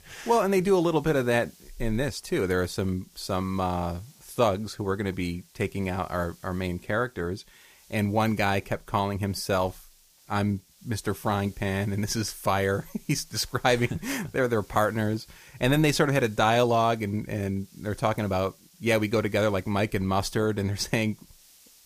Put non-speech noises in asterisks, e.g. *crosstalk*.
Well, and they do a little bit of that in this, too. There are some some uh, thugs who are going to be taking out our, our main characters, and one guy kept calling himself, I'm Mr. Frying Pan, and this is fire. *laughs* He's describing they're their partners. And then they sort of had a dialogue, and, and they're talking about, yeah, we go together like Mike and Mustard, and they're saying...